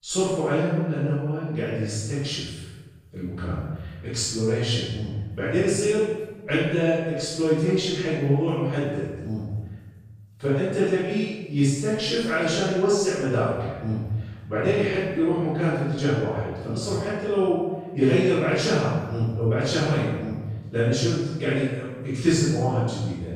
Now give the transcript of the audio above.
صرفوا عليهم لانه هو قاعد يستكشف المكان اكسبلوريشن بعدين يصير عنده اكسبلويتيشن حق موضوع محدد م. فانت تبي يستكشف علشان يوسع مداركه م. وبعدين يحد يروح مكان في اتجاه واحد فأصرف حتى لو يغير بعد شهر لو بعد شهرين لانه شلون قاعد يكتسب مواهب جديده